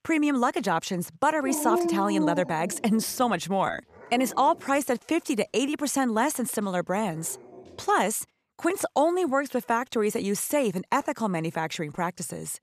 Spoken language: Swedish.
premium luggage options, buttery soft Italian leather bags, and so much more. And is all priced at fifty to eighty percent less than similar brands. Plus, Quince only works with factories that use safe and ethical manufacturing practices.